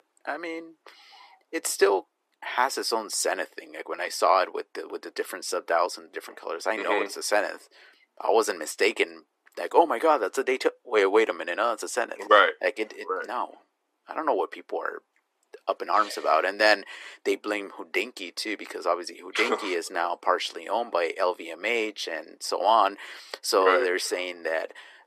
I mean, it's still has its own ceneth thing. Like when I saw it with the with the different subdials and the different colors, I mm-hmm. know it's a Senate. I wasn't mistaken. Like, oh my god, that's a day data- to Wait, wait a minute, no, oh, that's a Senate. Right. Like it. it right. No, I don't know what people are up in arms about. And then they blame Hudinky too, because obviously Hudinky is now partially owned by LVMH and so on. So right. they're saying that